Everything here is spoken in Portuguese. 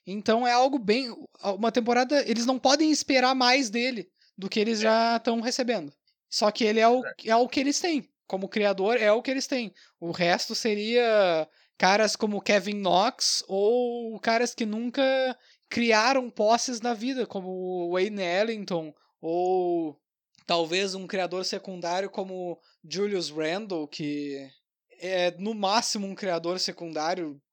Então é algo bem. Uma temporada. Eles não podem esperar mais dele do que eles é. já estão recebendo. Só que ele é o, é. é o que eles têm. Como criador, é o que eles têm. O resto seria. caras como Kevin Knox ou caras que nunca criaram posses na vida, como Wayne Ellington, ou talvez um criador secundário como Julius Randle, que é, no máximo, um criador secundário,